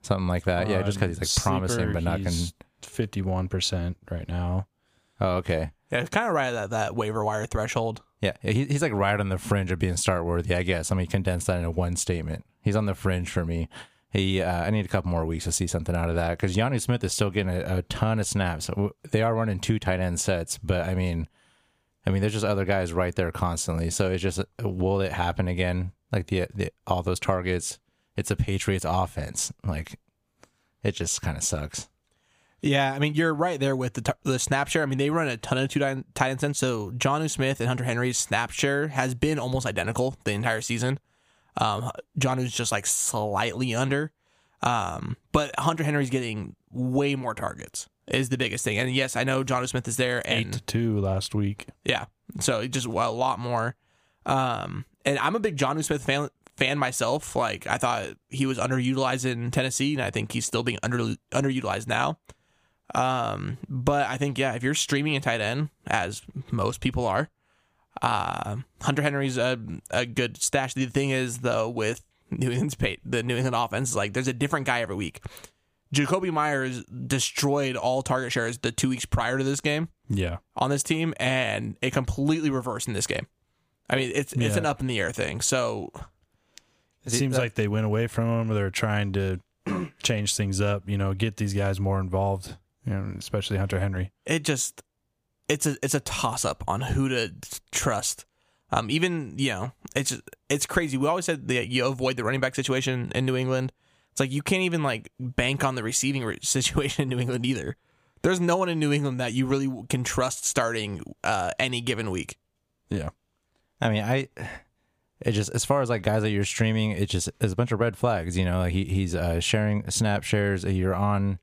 something like that. Um, yeah, just because he's like super, promising, but he's not can fifty one percent right now. Oh, okay, yeah, it's kind of right at that, that waiver wire threshold. Yeah, he's he's like right on the fringe of being start worthy, I guess. Let I me mean, condense that into one statement. He's on the fringe for me. He, uh, I need a couple more weeks to see something out of that because Yanni Smith is still getting a, a ton of snaps. They are running two tight end sets, but I mean, I mean, there's just other guys right there constantly. So it's just will it happen again? Like the, the all those targets. It's a Patriots offense. Like, it just kind of sucks. Yeah, I mean you're right there with the t- the snap share. I mean they run a ton of two d- tight ends, in, so Johnu Smith and Hunter Henry's snap share has been almost identical the entire season. Um, Jonu's is just like slightly under, um, but Hunter Henry's getting way more targets is the biggest thing. And yes, I know Johnu Smith is there and, eight to two last week. Yeah, so just w- a lot more. Um, and I'm a big Johnu Smith fan fan myself. Like I thought he was underutilized in Tennessee, and I think he's still being under underutilized now. Um, but I think, yeah, if you're streaming a tight end, as most people are, uh, Hunter Henry's a a good stash. The thing is though, with New England's paint, the New England offense, like there's a different guy every week. Jacoby Myers destroyed all target shares the two weeks prior to this game Yeah, on this team and it completely reversed in this game. I mean, it's, it's yeah. an up in the air thing. So it seems that, like they went away from them or they're trying to change things up, you know, get these guys more involved. Yeah, especially Hunter Henry. It just it's a it's a toss up on who to trust. Um, even you know it's it's crazy. We always said that you avoid the running back situation in New England. It's like you can't even like bank on the receiving re- situation in New England either. There's no one in New England that you really can trust starting uh any given week. Yeah, I mean I it just as far as like guys that you're streaming, it just, it's just is a bunch of red flags. You know, like he he's uh, sharing snap shares. You're on.